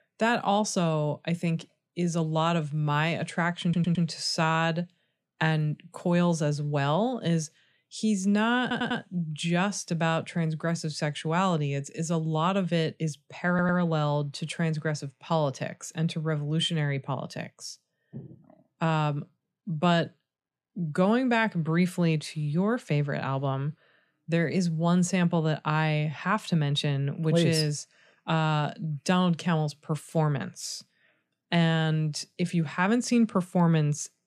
that also I think. Is a lot of my attraction to Saad and Coils as well is he's not just about transgressive sexuality. It's is a lot of it is paralleled to transgressive politics and to revolutionary politics. Um, but going back briefly to your favorite album, there is one sample that I have to mention, which Please. is uh, Donald camel's performance and if you haven't seen performance